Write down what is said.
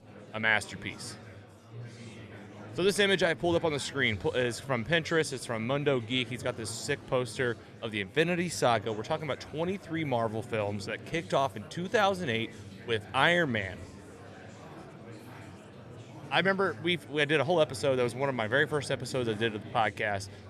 a masterpiece. So, this image I pulled up on the screen is from Pinterest. It's from Mundo Geek. He's got this sick poster of the Infinity Saga. We're talking about 23 Marvel films that kicked off in 2008 with Iron Man. I remember we've, we did a whole episode. That was one of my very first episodes I did of the podcast.